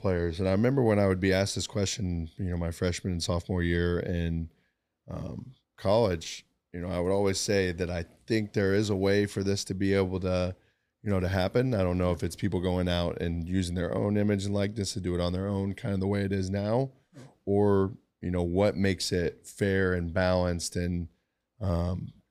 And I remember when I would be asked this question, you know, my freshman and sophomore year in um, college, you know, I would always say that I think there is a way for this to be able to, you know, to happen. I don't know if it's people going out and using their own image and likeness to do it on their own, kind of the way it is now, or you know what makes it fair and balanced and um,